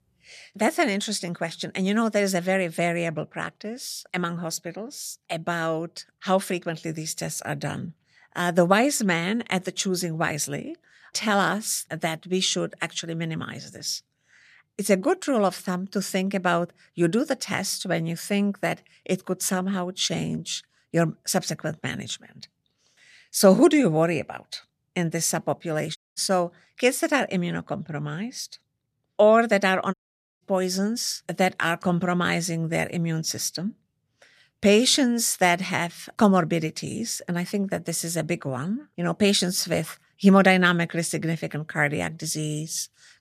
that's an interesting question and you know there is a very variable practice among hospitals about how frequently these tests are done uh, the wise man at the choosing wisely tell us that we should actually minimize this it's a good rule of thumb to think about you do the test when you think that it could somehow change your subsequent management. So, who do you worry about in this subpopulation? So, kids that are immunocompromised or that are on poisons that are compromising their immune system, patients that have comorbidities, and I think that this is a big one, you know, patients with hemodynamically significant cardiac disease.